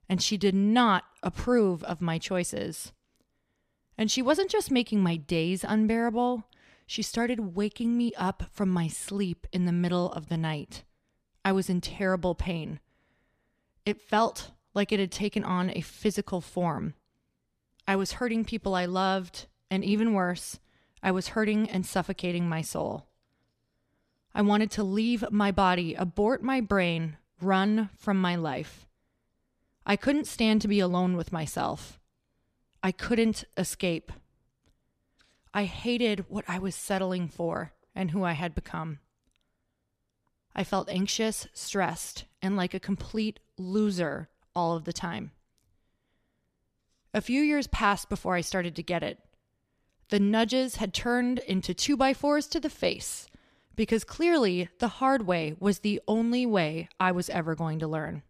and she did not approve of my choices. And she wasn't just making my days unbearable, she started waking me up from my sleep in the middle of the night. I was in terrible pain. It felt like it had taken on a physical form. I was hurting people I loved, and even worse, I was hurting and suffocating my soul. I wanted to leave my body, abort my brain, run from my life. I couldn't stand to be alone with myself. I couldn't escape. I hated what I was settling for and who I had become. I felt anxious, stressed, and like a complete loser. All of the time. A few years passed before I started to get it. The nudges had turned into two by fours to the face because clearly the hard way was the only way I was ever going to learn.